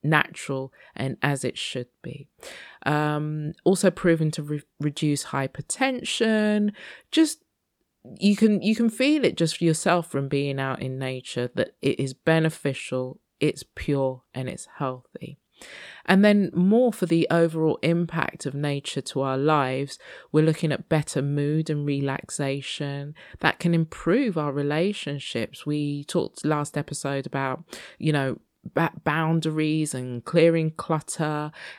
natural and as it should be. Um, also proven to re- reduce hypertension. Just you can you can feel it just for yourself from being out in nature that it is beneficial it's pure and it's healthy and then more for the overall impact of nature to our lives we're looking at better mood and relaxation that can improve our relationships we talked last episode about you know boundaries and clearing clutter